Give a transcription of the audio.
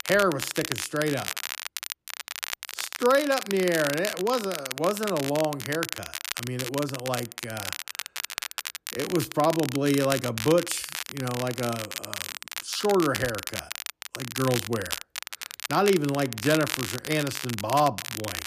Hair was sticking straight up. Straight up in the air and it wasn't wasn't a long haircut. I mean it wasn't like uh it was probably like a butch, you know, like a, a shorter haircut like girls wear. Not even like Jennifer Aniston Bob